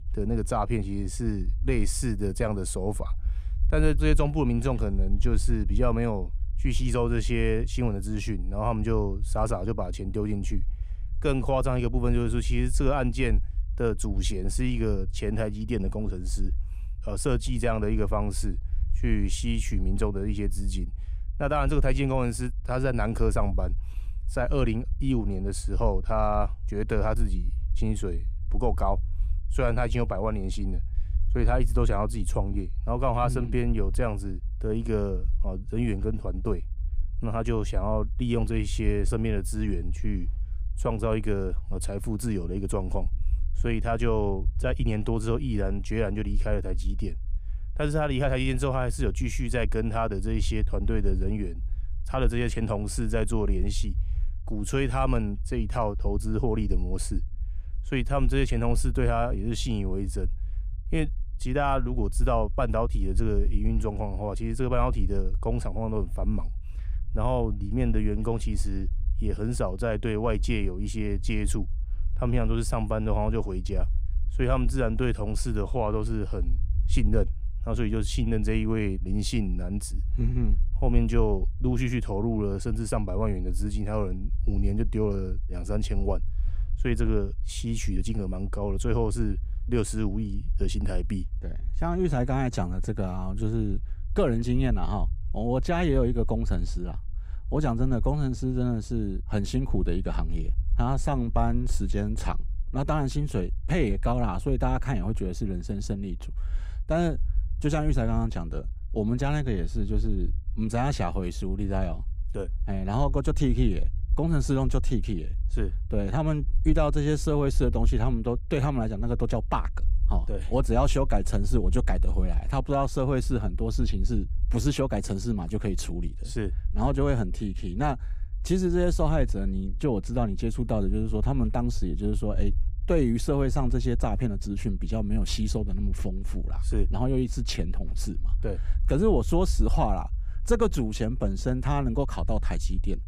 的那个诈骗其实是类似的这样的手法，但是这些中部民众可能就是比较没有。去吸收这些新闻的资讯，然后他们就傻傻就把钱丢进去。更夸张一个部分就是说，其实这个案件的主嫌是一个前台积电的工程师，呃，设计这样的一个方式去吸取民众的一些资金。那当然，这个台积电工程师他是在南科上班，在二零一五年的时候，他觉得他自己薪水不够高，虽然他已经有百万年薪了，所以他一直都想要自己创业，然后告诉他身边有这样子。的一个啊人员跟团队，那他就想要利用这一些身边的资源去创造一个呃财富自由的一个状况，所以他就在一年多之后毅然决然就离开了台积电。但是他离开台积电之后，他还是有继续在跟他的这一些团队的人员，他的这些前同事在做联系，鼓吹他们这一套投资获利的模式。所以他们这些前同事对他也是信以为真，因为。其实大家如果知道半导体的这个营运状况的话，其实这个半导体的工厂状况都很繁忙，然后里面的员工其实也很少在对外界有一些接触，他们平常都是上班的话就回家，所以他们自然对同事的话都是很信任，那所以就信任这一位林姓男子，嗯后面就陆续去投入了，甚至上百万元的资金，还有人五年就丢了两三千万，所以这个吸取的金额蛮高的，最后是。六十五亿的新台币，对，像玉才刚才讲的这个啊，就是个人经验啊。哈，我家也有一个工程师啊，我讲真的，工程师真的是很辛苦的一个行业，他上班时间长，那当然薪水配也高啦，所以大家看也会觉得是人生胜利组，但是就像玉才刚刚讲的，我们家那个也是，就是我们在小回时无力加油，对，哎、欸，然后过就 t k 耶。工程师用就 T K 是对他们遇到这些社会式的东西，他们都对他们来讲那个都叫 bug 哈。对我只要修改程式，我就改得回来。他不知道社会是很多事情是不是修改程式嘛就可以处理的。是，然后就会很 T K。那其实这些受害者，你就我知道你接触到的就是说，他们当时也就是说，哎、欸，对于社会上这些诈骗的资讯比较没有吸收的那么丰富啦。是，然后又一次前同事嘛。对。可是我说实话啦，这个祖先本身他能够考到台积电